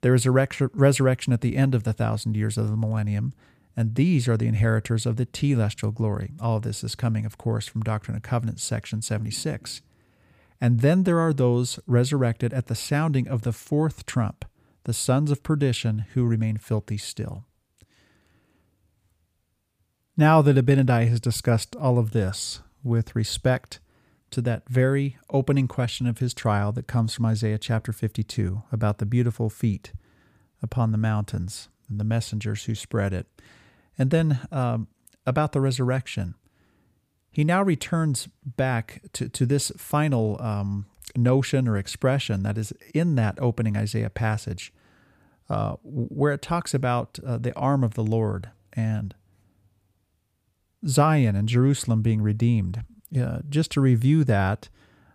There is a re- resurrection at the end of the thousand years of the millennium, and these are the inheritors of the telestial glory. All of this is coming, of course, from Doctrine and Covenants, section 76. And then there are those resurrected at the sounding of the fourth trump, the sons of perdition who remain filthy still. Now that Abinadi has discussed all of this with respect to that very opening question of his trial that comes from Isaiah chapter 52 about the beautiful feet upon the mountains and the messengers who spread it, and then um, about the resurrection. He now returns back to, to this final um, notion or expression that is in that opening Isaiah passage uh, where it talks about uh, the arm of the Lord and Zion and Jerusalem being redeemed. Yeah, just to review that,